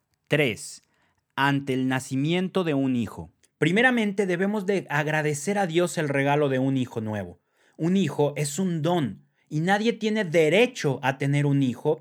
3. Ante el nacimiento de un hijo. Primeramente debemos de agradecer a Dios el regalo de un hijo nuevo. Un hijo es un don, y nadie tiene derecho a tener un hijo,